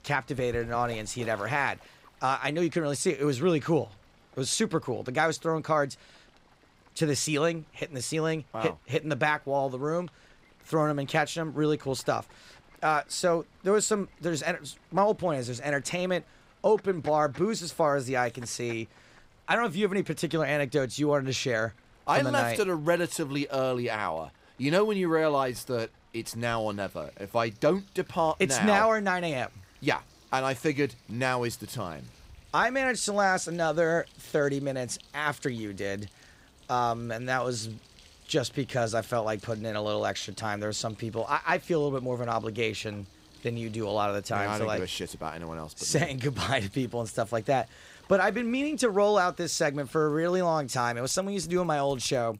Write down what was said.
captivated an audience he had ever had. Uh, I know you couldn't really see it, it was really cool. It was super cool. The guy was throwing cards to the ceiling, hitting the ceiling, wow. hit, hitting the back wall of the room, throwing them and catching them. Really cool stuff. Uh, so there was some. There's en- my whole point is there's entertainment, open bar, booze as far as the eye can see. I don't know if you have any particular anecdotes you wanted to share. I left night. at a relatively early hour. You know when you realize that it's now or never. If I don't depart, it's now or nine a.m. Yeah, and I figured now is the time. I managed to last another thirty minutes after you did, Um and that was just because i felt like putting in a little extra time there are some people I, I feel a little bit more of an obligation than you do a lot of the time i, mean, so I don't like give a shit about anyone else but saying me. goodbye to people and stuff like that but i've been meaning to roll out this segment for a really long time it was something we used to do in my old show